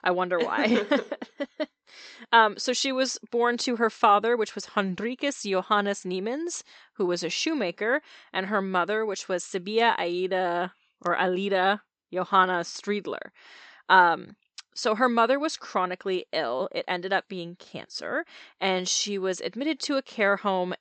i wonder why um, so she was born to her father which was hendrikus johannes niemans who was a shoemaker and her mother which was sibia aida or alida johanna striedler um, so her mother was chronically ill it ended up being cancer and she was admitted to a care home